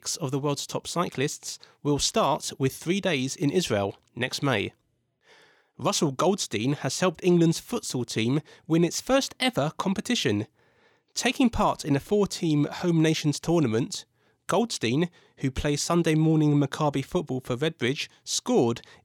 of the world's top cyclists will start with three days in Israel next May. Russell Goldstein has helped England's futsal team win its first ever competition. Taking part in a four team home nations tournament, Goldstein, who plays Sunday morning Maccabi football for Redbridge, scored